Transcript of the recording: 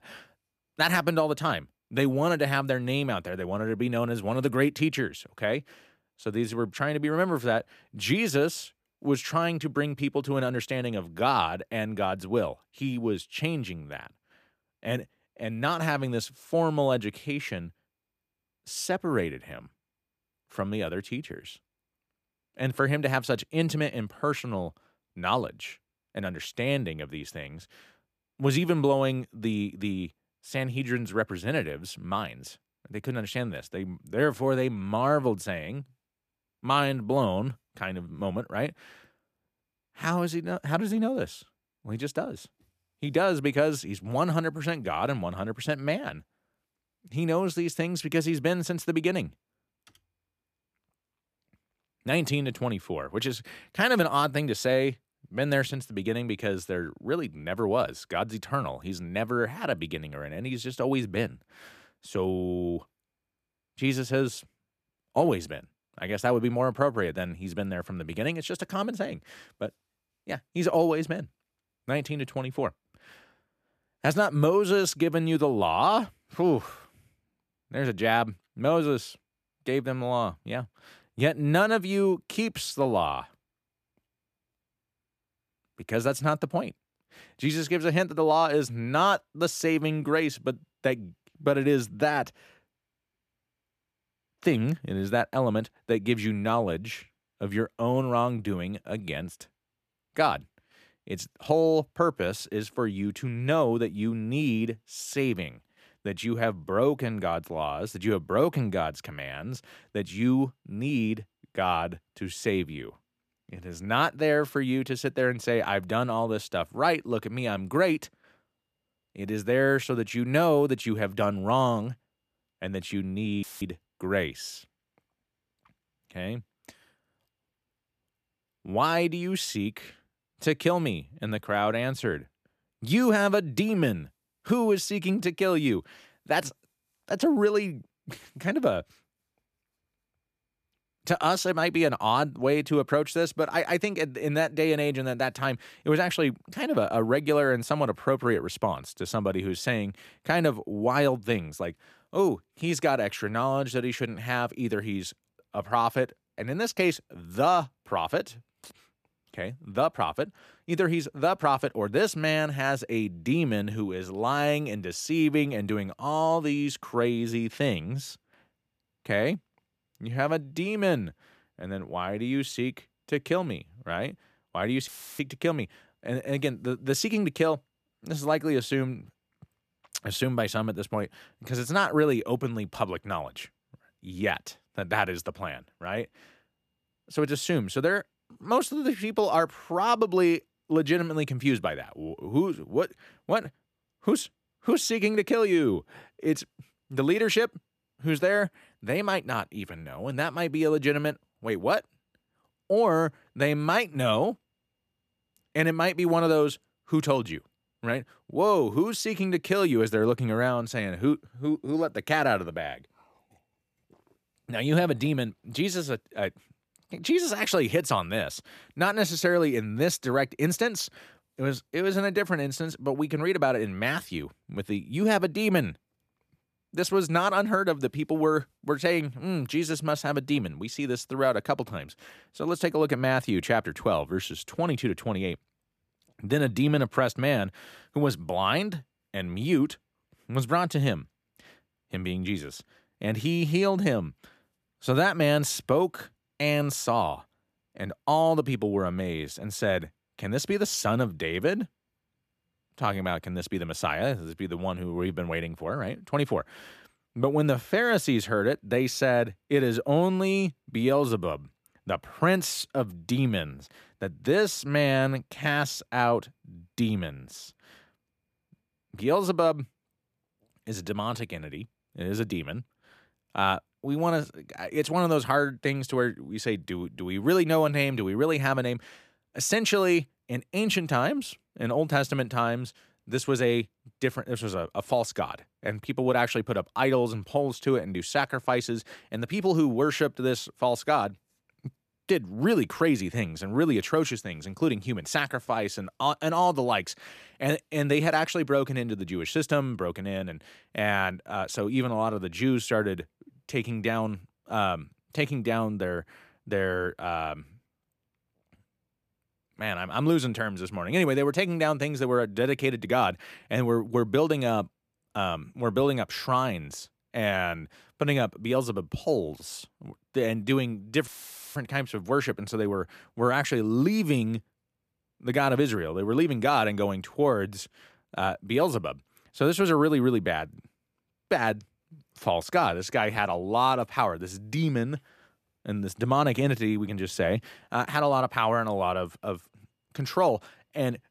That happened all the time they wanted to have their name out there. They wanted to be known as one of the great teachers, okay? So these were trying to be remembered for that. Jesus was trying to bring people to an understanding of God and God's will. He was changing that. And and not having this formal education separated him from the other teachers. And for him to have such intimate and personal knowledge and understanding of these things was even blowing the the sanhedrin's representatives minds they couldn't understand this they therefore they marveled saying mind blown kind of moment right how is he how does he know this well he just does he does because he's 100% god and 100% man he knows these things because he's been since the beginning 19 to 24 which is kind of an odd thing to say been there since the beginning because there really never was. God's eternal. He's never had a beginning or an end. He's just always been. So Jesus has always been. I guess that would be more appropriate than he's been there from the beginning. It's just a common saying. But yeah, he's always been. 19 to 24. Has not Moses given you the law? Whew. There's a jab. Moses gave them the law. Yeah. Yet none of you keeps the law. Because that's not the point. Jesus gives a hint that the law is not the saving grace, but that, but it is that thing, it is that element that gives you knowledge of your own wrongdoing against God. Its whole purpose is for you to know that you need saving, that you have broken God's laws, that you have broken God's commands, that you need God to save you it is not there for you to sit there and say i've done all this stuff right look at me i'm great it is there so that you know that you have done wrong and that you need grace okay why do you seek to kill me and the crowd answered you have a demon who is seeking to kill you that's that's a really kind of a to us it might be an odd way to approach this but I, I think in that day and age and at that time it was actually kind of a, a regular and somewhat appropriate response to somebody who's saying kind of wild things like oh he's got extra knowledge that he shouldn't have either he's a prophet and in this case the prophet okay the prophet either he's the prophet or this man has a demon who is lying and deceiving and doing all these crazy things okay you have a demon, and then why do you seek to kill me? Right? Why do you seek to kill me? And, and again, the, the seeking to kill this is likely assumed assumed by some at this point because it's not really openly public knowledge yet that that is the plan, right? So it's assumed. So there, most of the people are probably legitimately confused by that. Who's what? What? Who's who's seeking to kill you? It's the leadership. Who's there? They might not even know, and that might be a legitimate wait. What? Or they might know, and it might be one of those who told you, right? Whoa! Who's seeking to kill you as they're looking around, saying, "Who? Who? Who let the cat out of the bag?" Now you have a demon. Jesus, uh, uh, Jesus actually hits on this, not necessarily in this direct instance. It was it was in a different instance, but we can read about it in Matthew with the "You have a demon." This was not unheard of. the people were, were saying, mm, Jesus must have a demon. We see this throughout a couple times. So let's take a look at Matthew chapter 12 verses 22 to 28. Then a demon oppressed man who was blind and mute was brought to him, him being Jesus, and he healed him. So that man spoke and saw and all the people were amazed and said, "Can this be the son of David? talking about can this be the messiah can this be the one who we've been waiting for right 24 but when the pharisees heard it they said it is only beelzebub the prince of demons that this man casts out demons beelzebub is a demonic entity it is a demon uh we want to it's one of those hard things to where we say do do we really know a name do we really have a name essentially in ancient times, in Old Testament times, this was a different. This was a, a false god, and people would actually put up idols and poles to it and do sacrifices. And the people who worshipped this false god did really crazy things and really atrocious things, including human sacrifice and and all the likes. and And they had actually broken into the Jewish system, broken in, and and uh, so even a lot of the Jews started taking down um, taking down their their um, Man, I'm losing terms this morning anyway they were taking down things that were dedicated to God and we're we're building up um we're building up shrines and putting up Beelzebub poles and doing different types of worship and so they were were actually leaving the God of Israel they were leaving God and going towards uh Beelzebub so this was a really really bad bad false God this guy had a lot of power this demon and this demonic entity we can just say uh, had a lot of power and a lot of, of Control. And